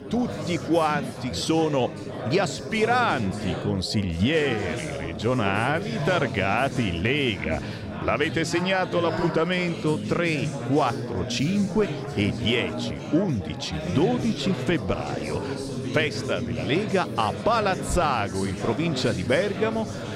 tutti quanti sono... Gli aspiranti consiglieri regionali targati Lega. L'avete segnato l'appuntamento 3, 4, 5 e 10, 11, 12 febbraio. Festa della Lega a Palazzago in provincia di Bergamo.